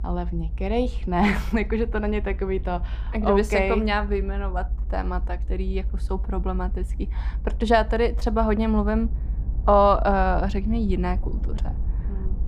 ale v některých ne. Jakože to není takový to. A kdo by okay. se to měla vyjmenovat témata, které jako jsou problematické? Protože já tady třeba hodně mluvím o, řekněme, jiné kultuře. Hmm.